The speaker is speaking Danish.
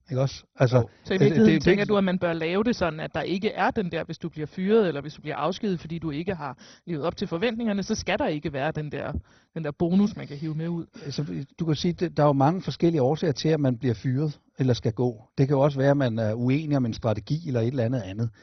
Ikke også? Altså, ja, så i altså, virkeligheden det, det, tænker du, at man bør lave det sådan, at der ikke er den der, hvis du bliver fyret, eller hvis du bliver afskedet, fordi du ikke har levet op til forventningerne, så skal der ikke være den der, den der bonus, man kan hive med ud. Så, du kan sige, at der er jo mange forskellige årsager til, at man bliver fyret eller skal gå. Det kan jo også være, at man er uenig om en strategi eller et eller andet.